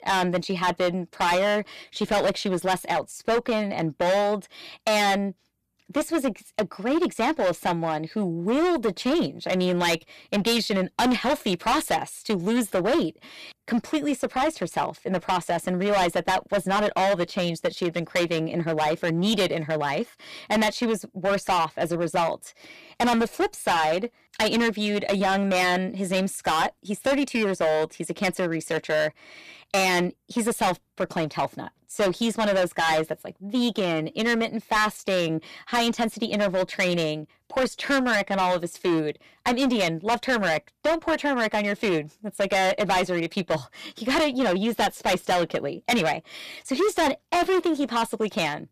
um, than she had been prior. She felt like she was less outspoken and bold. And this was a, a great example of someone who willed a change. I mean, like engaged in an unhealthy process to lose the weight. Completely surprised herself in the process and realized that that was not at all the change that she had been craving in her life or needed in her life, and that she was worse off as a result. And on the flip side, I interviewed a young man. His name's Scott. He's 32 years old. He's a cancer researcher and he's a self proclaimed health nut. So he's one of those guys that's like vegan, intermittent fasting, high intensity interval training course turmeric on all of his food. I'm Indian, love turmeric. Don't pour turmeric on your food. That's like a advisory to people. You gotta, you know, use that spice delicately. Anyway, so he's done everything he possibly can